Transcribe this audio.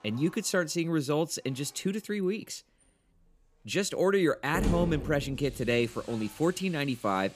and you could start seeing results in just two to three weeks. Just order your at home impression kit today for only